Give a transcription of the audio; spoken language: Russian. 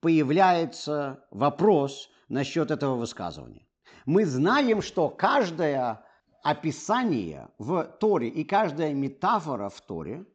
появляется вопрос насчет этого высказывания мы знаем что каждое описание в торе и каждая метафора в торе